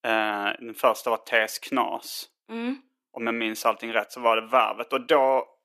den första var tesknas. Mm. Om jag minns allting rätt så var det värvet. och då